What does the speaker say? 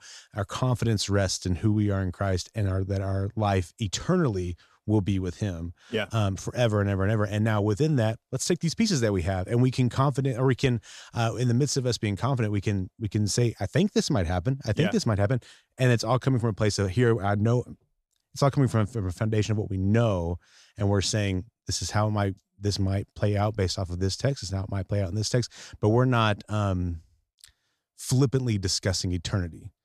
our confidence rests in who we are in Christ and our, that our life eternally will be with him yeah, um, forever and ever and ever and now within that let's take these pieces that we have and we can confident or we can uh, in the midst of us being confident we can we can say i think this might happen i think yeah. this might happen and it's all coming from a place of here i know it's all coming from a, from a foundation of what we know and we're saying this is how my this might play out based off of this text. This is how it might play out in this text. But we're not um flippantly discussing eternity.